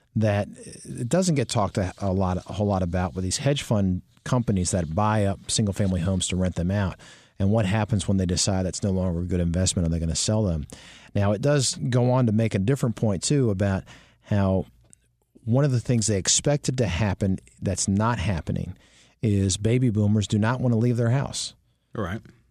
that it doesn't get talked a lot a whole lot about with these hedge fund companies that buy up single-family homes to rent them out and what happens when they decide that's no longer a good investment are they going to sell them now it does go on to make a different point too about how one of the things they expected to happen that's not happening is baby boomers do not want to leave their house All right